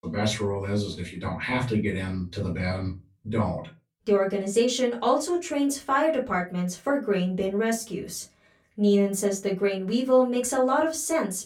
The best rule is, is if you don't have to get into the bin, don't. The organization also trains fire departments for grain bin rescues. Neenan says the grain weevil makes a lot of sense